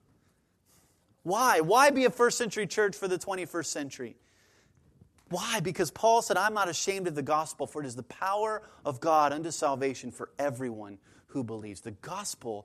why? Why be a first century church for the 21st century? Why? Because Paul said, I'm not ashamed of the gospel, for it is the power of God unto salvation for everyone who believes. The gospel